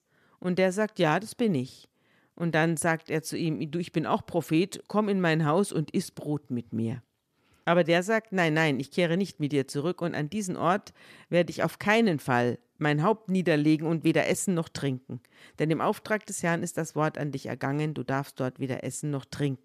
Und der sagt, ja, das bin ich. Und dann sagt er zu ihm, du, ich bin auch Prophet, komm in mein Haus und iss Brot mit mir. Aber der sagt, nein, nein, ich kehre nicht mit dir zurück und an diesen Ort werde ich auf keinen Fall mein Haupt niederlegen und weder essen noch trinken. Denn im Auftrag des Herrn ist das Wort an dich ergangen, du darfst dort weder essen noch